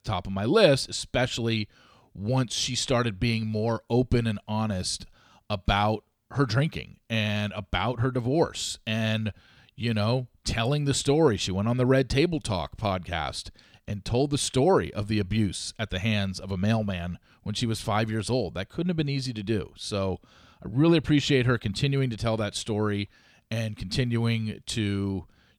top of my list, especially once she started being more open and honest about her drinking and about her divorce and, you know, telling the story. She went on the Red Table Talk podcast and told the story of the abuse at the hands of a mailman. When she was five years old, that couldn't have been easy to do. So I really appreciate her continuing to tell that story and continuing to,